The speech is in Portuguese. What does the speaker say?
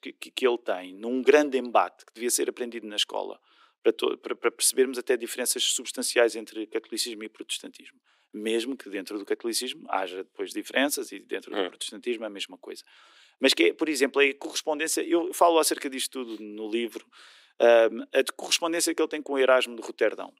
que, que ele tem num grande embate, que devia ser aprendido na escola, para, to- para percebermos até diferenças substanciais entre catolicismo e protestantismo. Mesmo que dentro do catolicismo haja depois diferenças, e dentro do é. protestantismo é a mesma coisa. Mas que é, por exemplo, a é correspondência. Eu falo acerca disto tudo no livro, a uh, correspondência que ele tem com o Erasmo de Roterdão.